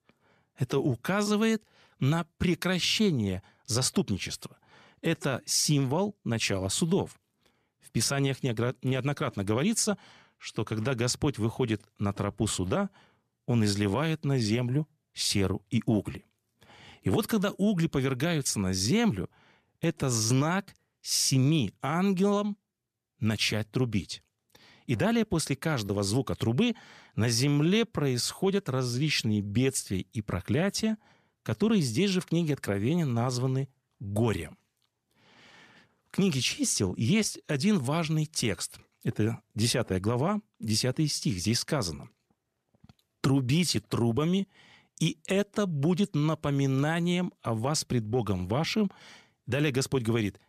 Это указывает на прекращение заступничества. Это символ начала судов. В Писаниях неоднократно говорится, что когда Господь выходит на тропу суда, Он изливает на землю серу и угли. И вот когда угли повергаются на землю, это знак семи ангелам начать трубить. И далее после каждого звука трубы на земле происходят различные бедствия и проклятия, которые здесь же в книге Откровения названы горем. В книге «Чистил» есть один важный текст. Это 10 глава, 10 стих. Здесь сказано «Трубите трубами, и это будет напоминанием о вас пред Богом вашим». Далее Господь говорит